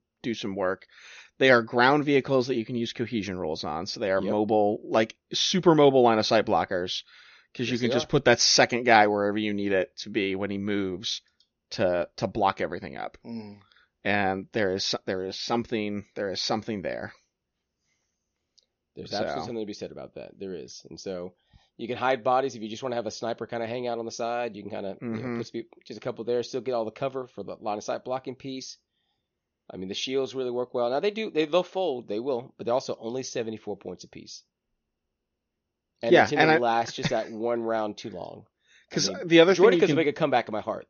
do some work. They are ground vehicles that you can use cohesion rules on, so they are yep. mobile, like super mobile line of sight blockers, because you can just are. put that second guy wherever you need it to be when he moves. To, to block everything up mm. and there is, there is something there is something there there's absolutely so. something to be said about that there is and so you can hide bodies if you just want to have a sniper kind of hang out on the side you can kind of mm-hmm. you know, just be just a couple there still get all the cover for the line of sight blocking piece i mean the shields really work well now they do they they'll fold they will but they're also only 74 points apiece and yeah, they tend to I... last just that one round too long I mean, the other because in my heart